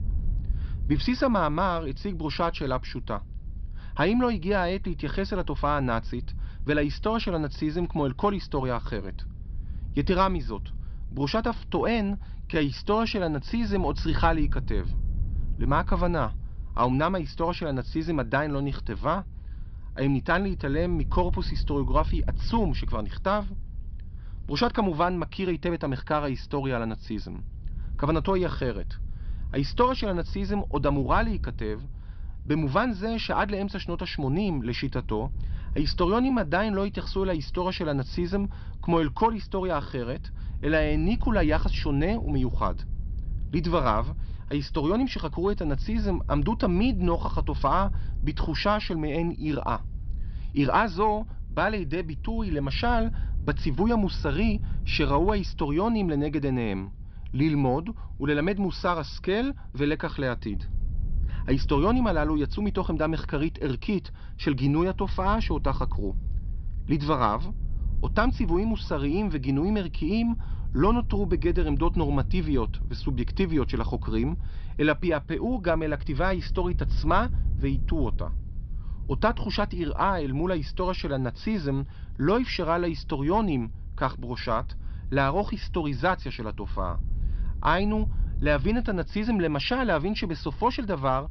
בבסיס המאמר הציג ברושת שאלה פשוטה. האם לא הגיעה העת להתייחס אל התופעה הנאצית ואל ההיסטוריה של הנאציזם כמו אל כל היסטוריה אחרת? יתרה מזאת, ברושת אף טוען כי ההיסטוריה של הנאציזם עוד צריכה להיכתב. למה הכוונה? האומנם ההיסטוריה של הנאציזם עדיין לא נכתבה? האם ניתן להתעלם מקורפוס היסטוריוגרפי עצום שכבר נכתב? ברושת כמובן מכיר היטב את המחקר ההיסטורי על הנאציזם. כוונתו היא אחרת. ההיסטוריה של הנאציזם עוד אמורה להיכתב, במובן זה שעד לאמצע שנות ה-80, לשיטתו, ההיסטוריונים עדיין לא התייחסו אל ההיסטוריה של הנאציזם כמו אל כל היסטוריה אחרת, אלא העניקו לה יחס שונה ומיוחד. לדבריו, ההיסטוריונים שחקרו את הנאציזם עמדו תמיד נוכח התופעה בתחושה של מעין יראה. יראה זו באה לידי ביטוי, למשל, בציווי המוסרי שראו ההיסטוריונים לנגד עיניהם, ללמוד וללמד מוסר השכל ולקח לעתיד. ההיסטוריונים הללו יצאו מתוך עמדה מחקרית ערכית של גינוי התופעה שאותה חקרו. לדבריו, אותם ציוויים מוסריים וגינויים ערכיים לא נותרו בגדר עמדות נורמטיביות וסובייקטיביות של החוקרים, אלא פעפעו גם אל הכתיבה ההיסטורית עצמה ואיתו אותה. אותה תחושת יראה אל מול ההיסטוריה של הנאציזם לא אפשרה להיסטוריונים, כך ברושת, לערוך היסטוריזציה של התופעה. היינו, להבין את הנאציזם למשל להבין שבסופו של דבר